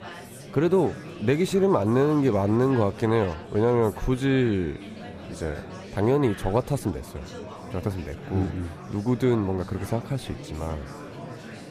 그래도 내기 싫으면 안 내는 게 맞는 것 같긴 해요 왜냐면 굳이 이제 당연히 저 같았으면 냈어요 저 같았으면 냈고 음, 음. 누구든 뭔가 그렇게 생각할 수 있지만